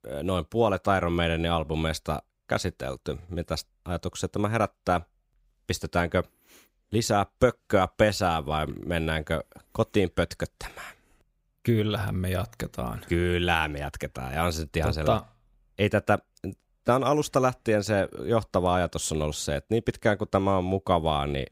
ää, noin puolet airon meidän albumista käsitelty. Mitä ajatuksia tämä herättää? pistetäänkö lisää pökköä pesää vai mennäänkö kotiin pötköttämään? Kyllähän me jatketaan. Kyllä me jatketaan. Tämä ja on ihan tota... Ei tätä, tämän alusta lähtien se johtava ajatus on ollut se, että niin pitkään kuin tämä on mukavaa, niin